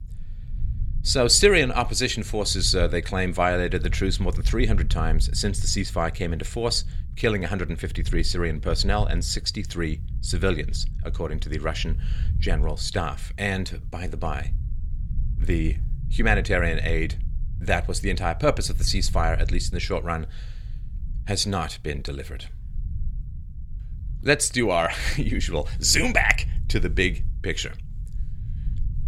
so syrian opposition forces, uh, they claim, violated the truce more than 300 times since the ceasefire came into force. Killing 153 Syrian personnel and 63 civilians, according to the Russian general staff. And by the by, the humanitarian aid that was the entire purpose of the ceasefire, at least in the short run, has not been delivered. Let's do our usual zoom back to the big picture.